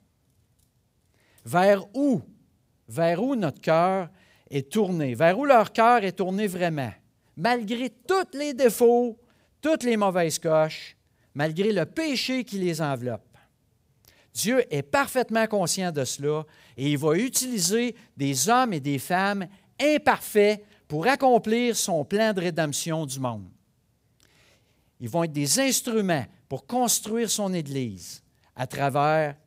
Vers où? Vers où notre cœur est tourné? Vers où leur cœur est tourné vraiment? Malgré tous les défauts, toutes les mauvaises coches, malgré le péché qui les enveloppe. Dieu est parfaitement conscient de cela et il va utiliser des hommes et des femmes imparfaits pour accomplir son plan de rédemption du monde. Ils vont être des instruments pour construire son Église à travers